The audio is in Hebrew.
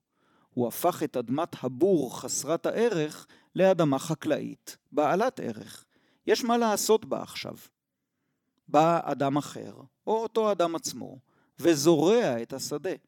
הוא הפך את אדמת הבור חסרת הערך לאדמה חקלאית, בעלת ערך. יש מה לעשות בה עכשיו. בא אדם אחר, או אותו אדם עצמו, וזורע את השדה.